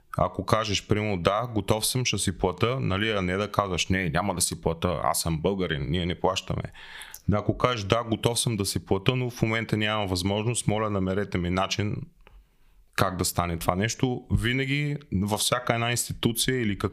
Ако кажеш прямо да, готов съм, ще си плата, нали, а не да кажеш не, няма да си плата, аз съм българин, ние не плащаме. Ако кажеш, да, готов съм да си плата, но в момента нямам възможност, моля, намерете ми начин как да стане това нещо. Винаги, във всяка една институция или